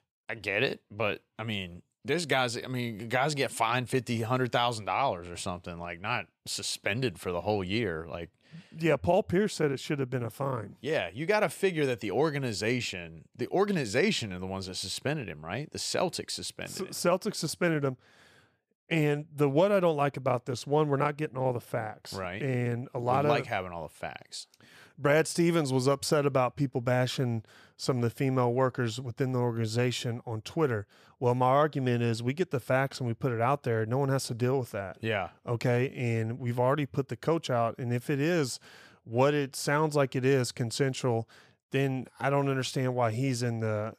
I get it, but I mean, there's guys. I mean, guys get fined fifty, hundred thousand dollars or something. Like, not suspended for the whole year. Like Yeah, Paul Pierce said it should have been a fine. Yeah. You gotta figure that the organization the organization are the ones that suspended him, right? The Celtics suspended him. S- Celtics suspended him and the what i don't like about this one we're not getting all the facts right and a lot We'd of like having all the facts brad stevens was upset about people bashing some of the female workers within the organization on twitter well my argument is we get the facts and we put it out there no one has to deal with that yeah okay and we've already put the coach out and if it is what it sounds like it is consensual then i don't understand why he's in the